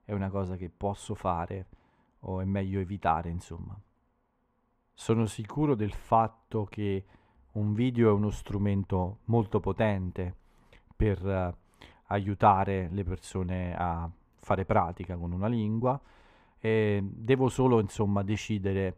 è una cosa che posso fare o è meglio evitare insomma sono sicuro del fatto che un video è uno strumento molto potente per aiutare le persone a fare pratica con una lingua e devo solo insomma decidere